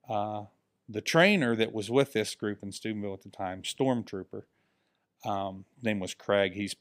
the trainer that was with this group in Studentville at the time, Stormtrooper, um, name was Craig, he's